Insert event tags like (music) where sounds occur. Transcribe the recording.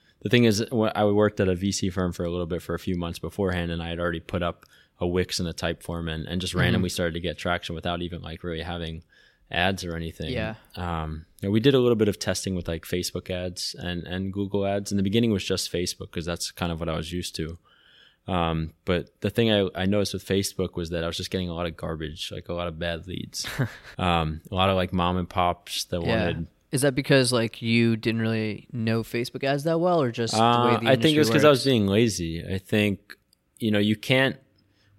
the thing is I worked at a VC firm for a little bit for a few months beforehand and I had already put up a Wix and a Typeform, and and just mm. randomly started to get traction without even like really having ads or anything. Yeah, um, and we did a little bit of testing with like Facebook ads and and Google ads in the beginning it was just Facebook because that's kind of what I was used to. Um, but the thing I, I noticed with Facebook was that I was just getting a lot of garbage, like a lot of bad leads, (laughs) um, a lot of like mom and pops that yeah. wanted. Is that because like you didn't really know Facebook ads that well, or just uh, the way the I think it was because I was being lazy. I think you know you can't.